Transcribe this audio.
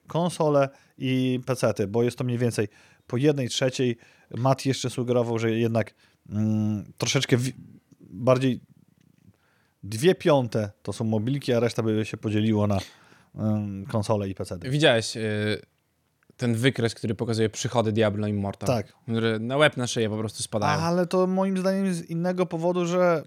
konsole i PC. Bo jest to mniej więcej. Po jednej trzeciej Matt jeszcze sugerował, że jednak mm, troszeczkę w, bardziej. Dwie piąte to są mobilki, a reszta by się podzieliło na um, konsole i PC. Widziałeś yy, ten wykres, który pokazuje przychody Diablo Immortal. Tak. Który na łeb, na szyję po prostu spadają. Ale to moim zdaniem z innego powodu, że ta